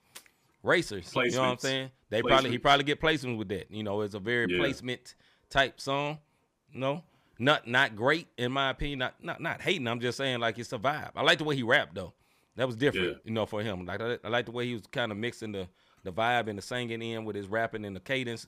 Racers, placements. you know what I'm saying? They placements. probably he probably get placements with that. You know, it's a very yeah. placement type song. You no. Know? Not not great in my opinion. Not, not not hating. I'm just saying like it's a vibe. I like the way he rapped though. That was different, yeah. you know, for him. Like I, I like the way he was kind of mixing the the vibe and the singing in with his rapping and the cadence.